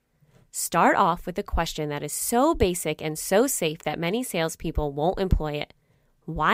Start off with a question that is so basic and so safe that many salespeople won't employ it